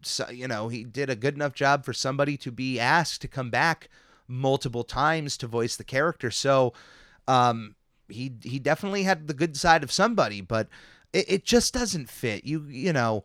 So, you know, he did a good enough job for somebody to be asked to come back multiple times to voice the character. So um, he he definitely had the good side of somebody, but it, it just doesn't fit. You you know,